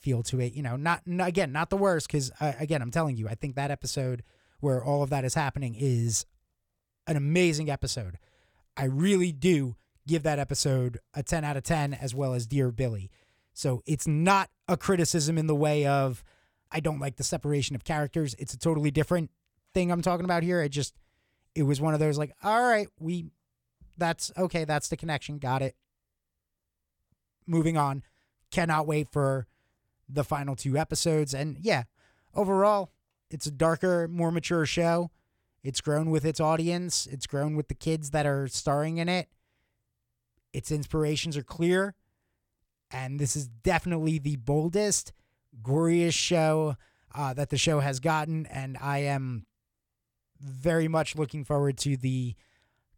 feel to it, you know, not, not again, not the worst, because, again, I'm telling you, I think that episode where all of that is happening is an amazing episode. I really do give that episode a 10 out of 10, as well as Dear Billy. So it's not a criticism in the way of I don't like the separation of characters. It's a totally different thing I'm talking about here. It just it was one of those like, all right, we that's OK. That's the connection. Got it. Moving on, cannot wait for the final two episodes. And yeah, overall, it's a darker, more mature show. It's grown with its audience, it's grown with the kids that are starring in it. Its inspirations are clear. And this is definitely the boldest, goriest show uh, that the show has gotten. And I am very much looking forward to the.